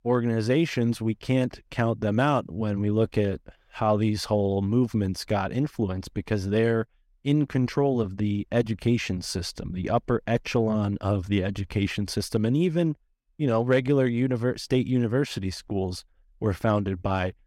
organizations, we can't count them out when we look at how these whole movements got influenced because they're in control of the education system, the upper echelon of the education system, and even you know regular state university schools were founded by